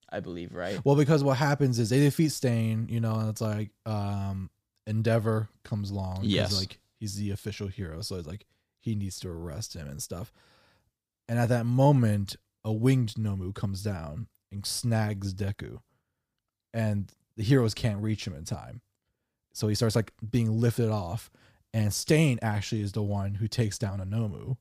I believe. Right. Well, because what happens is they defeat stain, you know, and it's like, um, endeavor comes along. Yes. Like, he's the official hero so it's like he needs to arrest him and stuff and at that moment a winged nomu comes down and snags deku and the heroes can't reach him in time so he starts like being lifted off and stain actually is the one who takes down a nomu